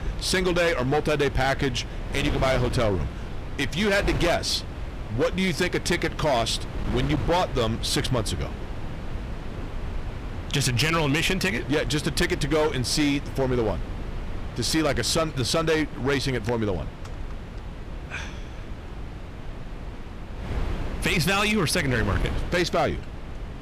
single day or multi day package and you can buy a hotel room. If you had to guess, what do you think a ticket cost when you bought them six months ago? Just a general admission ticket? Yeah, just a ticket to go and see the Formula One. To see like a sun, the Sunday racing at Formula One. Face value or secondary market? Face value.